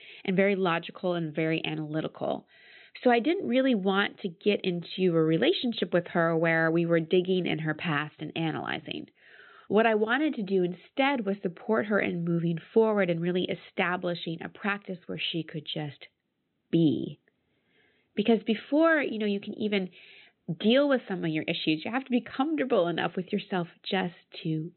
and very logical and very analytical. So I didn't really want to get into a relationship with her where we were digging in her past and analyzing what i wanted to do instead was support her in moving forward and really establishing a practice where she could just be because before you know you can even deal with some of your issues you have to be comfortable enough with yourself just to